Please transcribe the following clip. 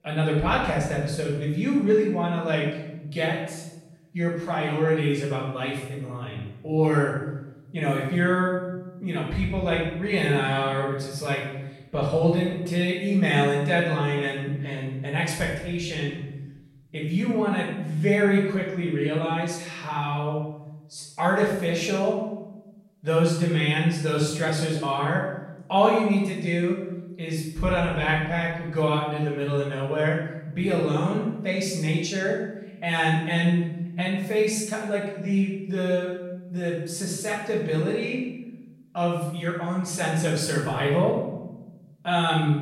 another podcast episode but if you really want to like get your priorities about life in line or you know if you're you know people like ria and i are which is like beholden to email and deadline and and, and expectation if you want to very quickly realize how artificial those demands those stressors are all you need to do is put on a backpack go out into the middle of nowhere be alone face nature and and and face like the the the susceptibility of your own sense of survival um